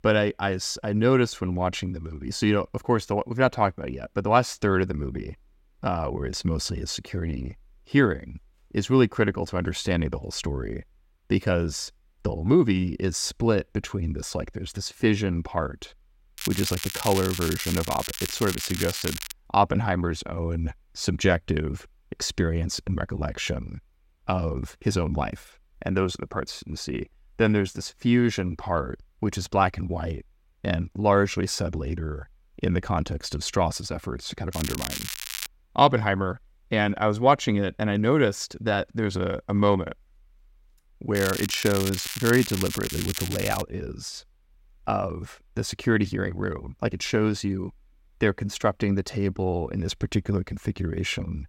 but I, I, I noticed when watching the movie, so, you know, of course, the, we've not talked about it yet, but the last third of the movie, uh, where it's mostly a security hearing, is really critical to understanding the whole story because the whole movie is split between this like, there's this fission part, which is like the color version of Op- it's sort of a suggested Oppenheimer's own subjective experience and recollection of his own life. And those are the parts you can see. Then there's this fusion part which is black and white and largely said later in the context of Strauss's efforts to kind of undermine Oppenheimer. And I was watching it and I noticed that there's a, a moment where it shows very deliberately what the layout is of the security hearing room. Like it shows you they're constructing the table in this particular configuration.